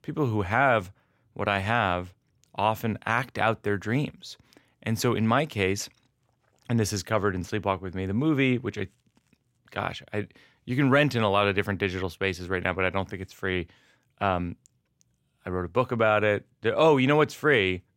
People who have what I have often act out their dreams, and so in my case, and this is covered in Sleepwalk with Me, the movie, which I, gosh, I, you can rent in a lot of different digital spaces right now, but I don't think it's free. Um, I wrote a book about it. Oh, you know what's free?